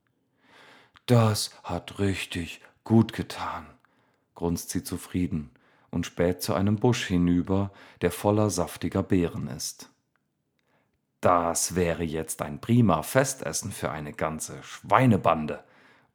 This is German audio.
Das hat richtig gut getan, grunzt sie zufrieden. Und spät zu einem Busch hinüber, der voller saftiger Beeren ist. Das wäre jetzt ein prima Festessen für eine ganze Schweinebande!